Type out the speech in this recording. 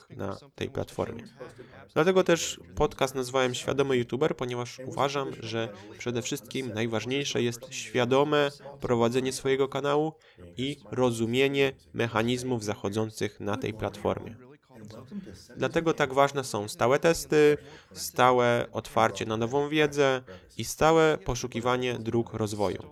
na tej platformie. Dlatego też podcast nazywałem świadomy youtuber, ponieważ uważam, że przede wszystkim najważniejsze jest świadome prowadzenie swojego kanału i rozumienie mechanizmów zachodzących na tej platformie. Dlatego tak ważne są stałe testy, stałe otwarcie na nową wiedzę i stałe poszukiwanie dróg rozwoju.